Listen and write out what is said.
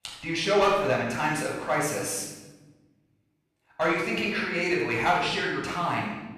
Do you show up for them in times of crisis? Are you thinking creatively how to share your time,